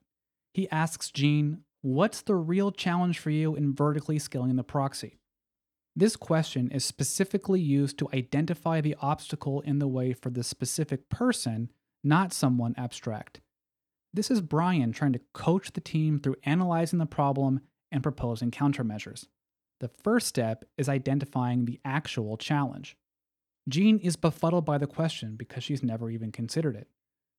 He asks Gene, "What's the real challenge for you in vertically scaling the proxy?" This question is specifically used to identify the obstacle in the way for the specific person, not someone abstract. This is Brian trying to coach the team through analyzing the problem and proposing countermeasures. The first step is identifying the actual challenge. Jean is befuddled by the question because she's never even considered it.